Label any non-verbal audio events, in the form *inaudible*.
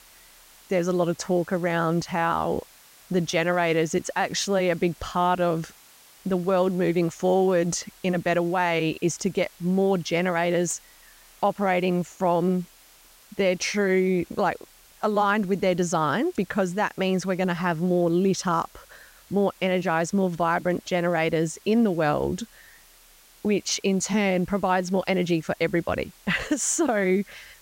there's a lot of talk around how the generators, it's actually a big part of the world moving forward in a better way, is to get more generators operating from their true like aligned with their design, because that means we're gonna have more lit up. More energized, more vibrant generators in the world, which in turn provides more energy for everybody. *laughs* so,